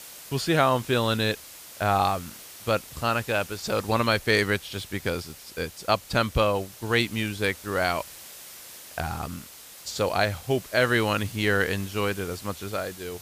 We'll see how I'm feeling it. Um but Hanukkah episode, one of my favorites, just because it's it's up tempo, great music throughout. Um, so I hope everyone here enjoyed it as much as I do,